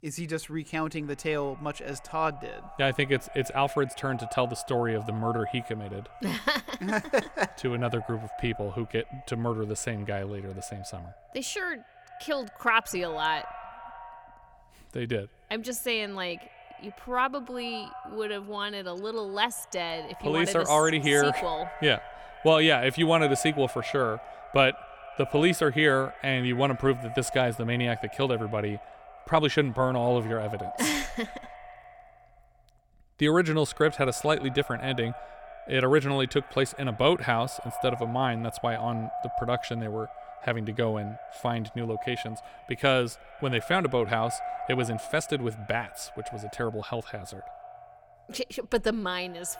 is he just recounting the tale much as todd did. yeah i think it's it's alfred's turn to tell the story of the murder he committed to another group of people who get to murder the same guy later the same summer. they sure killed cropsy a lot they did i'm just saying like you probably would have wanted a little less dead if police you wanted are a already s- here yeah well yeah if you wanted a sequel for sure but the police are here and you want to prove that this guy's the maniac that killed everybody. Probably shouldn't burn all of your evidence. The original script had a slightly different ending. It originally took place in a boathouse instead of a mine. That's why on the production they were having to go and find new locations because when they found a boathouse, it was infested with bats, which was a terrible health hazard. But the mine is